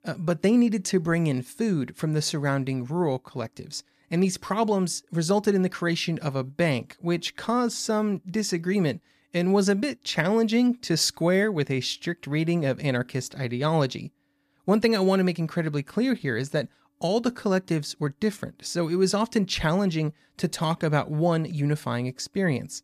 uh, but they needed to bring in food from the surrounding rural collectives. And these problems resulted in the creation of a bank, which caused some disagreement and was a bit challenging to square with a strict reading of anarchist ideology. One thing I want to make incredibly clear here is that all the collectives were different. So it was often challenging to talk about one unifying experience.